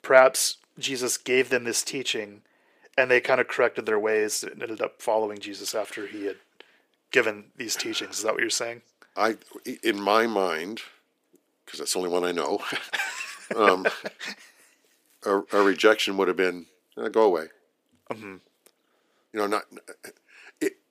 Perhaps Jesus gave them this teaching, and they kind of corrected their ways and ended up following Jesus after he had given these teachings. Is that what you're saying? I, in my mind, because that's the only one I know. um, A, a rejection would have been eh, go away mm-hmm. you know not